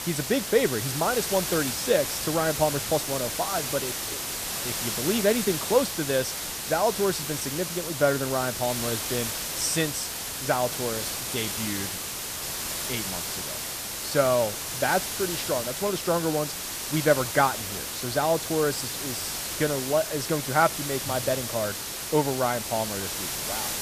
he's a big favorite he's minus 136 to Ryan Palmer's plus 105 but it, it, if you believe anything close to this Zalatoris has been significantly better than Ryan Palmer has been since Zalatoris debuted Eight months ago, so that's pretty strong. That's one of the stronger ones we've ever gotten here. So Zalatoris is, is gonna le- is going to have to make my betting card over Ryan Palmer this week. Wow,